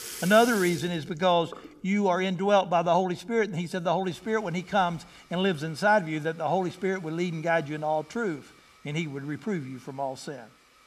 Another reason is because you are indwelt by the Holy Spirit. And he said, the Holy Spirit, when he comes and lives inside of you, that the Holy Spirit would lead and guide you in all truth and he would reprove you from all sin.